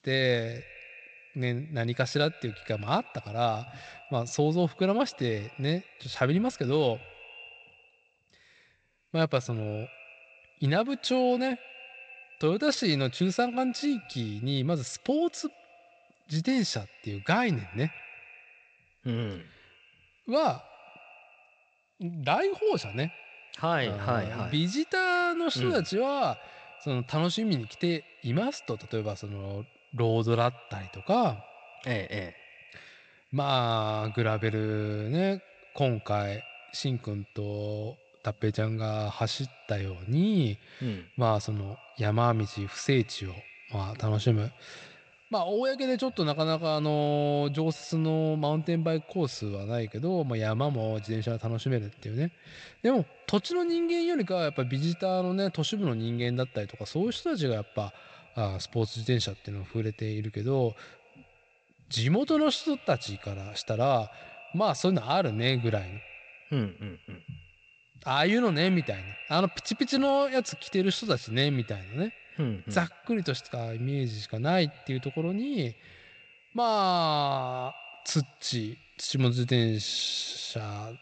てね何かしらっていう機会もあったからまあ想像を膨らましてねちょ喋りますけどまあやっぱその稲武町ね豊田市の中山間地域にまずスポーツ自転車っていう概念ねうんは来訪者ねはいはいはい、ビジターの人たちはその楽しみに来ていますと、うん、例えばそのロードだったりとか、ええ、まあグラベルね今回しんくんとたっぺちゃんが走ったように、うん、まあその山道不聖地をまあ楽しむ。うんまあ、公でちょっとなかなか、あの、常設のマウンテンバイクコースはないけど、まあ山も自転車楽しめるっていうね。でも、土地の人間よりかはやっぱビジターのね、都市部の人間だったりとか、そういう人たちがやっぱ、あスポーツ自転車っていうのを触れているけど、地元の人たちからしたら、まあそういうのあるねぐらいの。うんうんうん。ああいうのね、みたいな。あのピチピチのやつ着てる人たちね、みたいなね。ざっくりとしたイメージしかないっていうところに、まあ、土、土も自転車